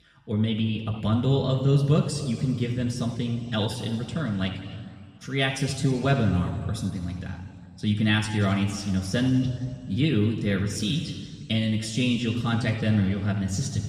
or maybe a bundle of those books you can give them something else in return like free access to a webinar or something like that so you can ask your audience you know send you their receipt and in exchange, you'll contact them or you'll have an assistant